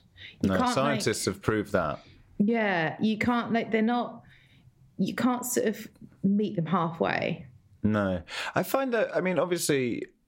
no, scientists make- have proved that. Yeah, you can't like they're not you can't sort of meet them halfway. No. I find that I mean, obviously,